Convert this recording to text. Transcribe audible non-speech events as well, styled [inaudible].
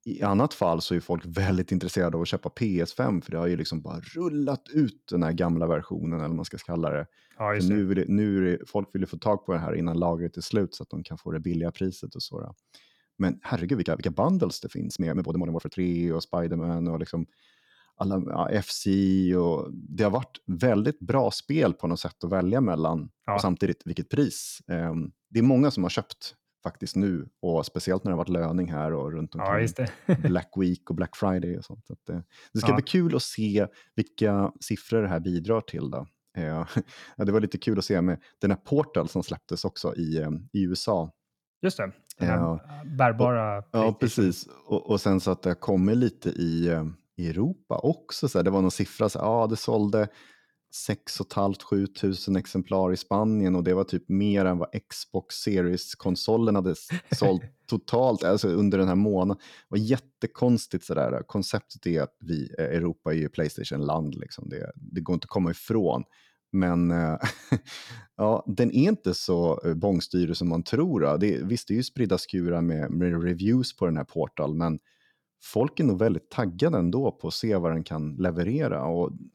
I annat fall så är folk väldigt intresserade av att köpa PS5, för det har ju liksom bara rullat ut den här gamla versionen, eller vad man ska kalla det. Ja, nu vill det, nu är det folk vill folk få tag på det här innan lagret är slut, så att de kan få det billiga priset och så. Men herregud, vilka, vilka bundles det finns med, med både Modern Warfare 3 och Spider-Man och liksom alla ja, FC och Det har varit väldigt bra spel på något sätt att välja mellan ja. och samtidigt vilket pris. Det är många som har köpt faktiskt nu och speciellt när det har varit löning här och runt omkring. Ja, just det. [laughs] Black Week och Black Friday och sånt. Så det ska ja. bli kul att se vilka siffror det här bidrar till. Då. Det var lite kul att se med den här portal som släpptes också i, i USA. Just det, den här ja. bärbara. Och, ja, precis. Och, och sen så att det kommer lite i uh, Europa också. Så här. Det var någon siffra, ja, så ah, det sålde 6 500-7 000 exemplar i Spanien och det var typ mer än vad Xbox Series-konsolen hade sålt [laughs] totalt alltså, under den här månaden. Det var jättekonstigt, så där, där. konceptet är att vi, uh, Europa är ju Playstation-land, liksom. det, det går inte att komma ifrån. Men ja, den är inte så bångstyrig som man tror. Visst, det är, visst är det ju spridda skurar med, med reviews på den här portalen, men folk är nog väldigt taggade ändå på att se vad den kan leverera. Och